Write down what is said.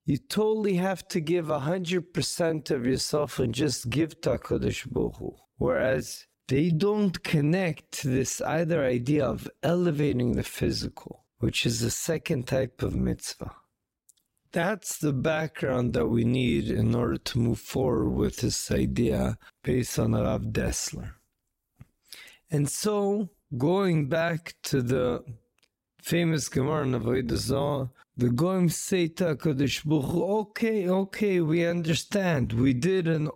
you totally have to give 100% of yourself and just give Tachodesh Boru. Whereas they don't connect to this either idea of elevating the physical, which is the second type of mitzvah. That's the background that we need in order to move forward with this idea based on Rav Dessler. And so going back to the Famous Gemara, the Goyim say to Baruch Buchu, okay, okay, we understand. We did an